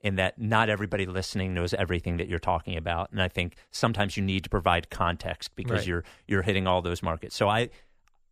in that not everybody listening knows everything that you're talking about and I think sometimes you need to provide context because right. you're you're hitting all those markets. So I